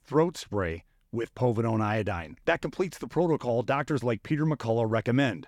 throat spray with povidone iodine. That completes the protocol doctors like Peter McCullough recommend.